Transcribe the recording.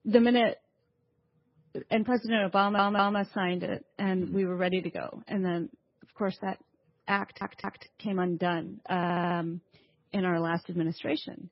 the minute and President Obama signed it, and mm-hmm. we were ready to go, and then of course that act came undone um, in our last administration,